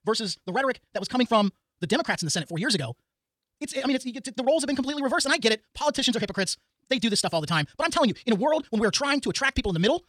Versus the rhetoric that was coming from the Democrats in the Senate four years ago. It's, I mean, it's, the roles have been completely reversed. And I get it. Politicians are hypocrites. They do this stuff all the time. But I'm telling you, in a world when we're trying to attract people in the middle,